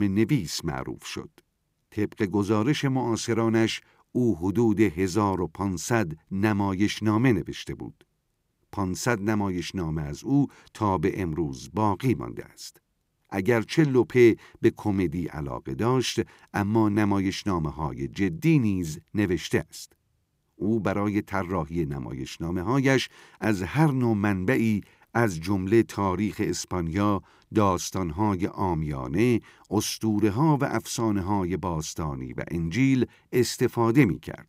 نویس معروف شد. طبق گزارش معاصرانش او حدود 1500 نمایش نامه نوشته بود. 500 نمایش نام از او تا به امروز باقی مانده است. اگرچه لوپه به کمدی علاقه داشت اما نمایش نامه های جدی نیز نوشته است او برای طراحی نمایش نامه هایش از هر نوع منبعی از جمله تاریخ اسپانیا داستان های آمیانه اسطوره ها و افسانه های باستانی و انجیل استفاده می